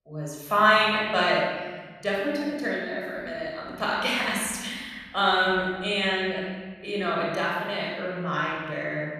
was fine, but definitely took a turn there for a minute on the podcast. Um, and, you know, a definite reminder